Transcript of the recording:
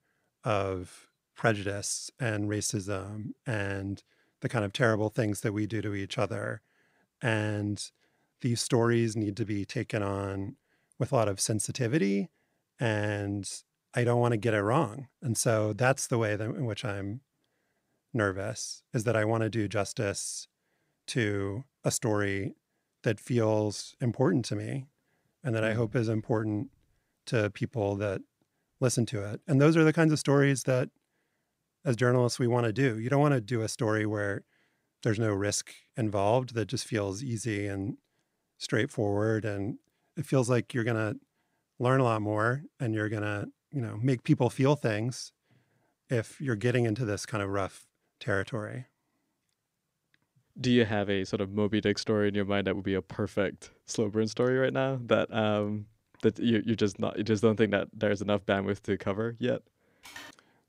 of prejudice and racism and the kind of terrible things that we do to each other. And these stories need to be taken on with a lot of sensitivity, and I don't want to get it wrong. And so that's the way that, in which I'm nervous is that I want to do justice to a story that feels important to me and that I hope is important to people that listen to it. And those are the kinds of stories that, as journalists, we want to do. You don't want to do a story where there's no risk involved that just feels easy and straightforward and it feels like you're gonna learn a lot more and you're gonna you know make people feel things if you're getting into this kind of rough territory do you have a sort of Moby Dick story in your mind that would be a perfect slow burn story right now that um that you you just not you just don't think that there's enough bandwidth to cover yet